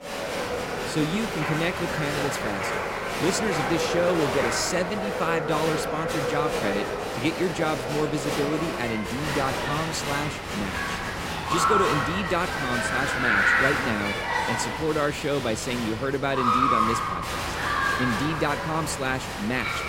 so you can connect with candidates faster listeners of this show will get a $75 sponsored job credit to get your jobs more visibility at indeed.com slash match just go to indeed.com slash match right now and support our show by saying you heard about indeed on this podcast Indeed.com slash match.